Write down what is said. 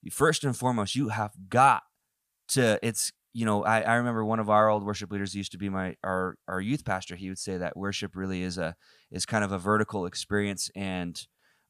first and foremost, you have got to, it's, you know I, I remember one of our old worship leaders used to be my our, our youth pastor he would say that worship really is a is kind of a vertical experience and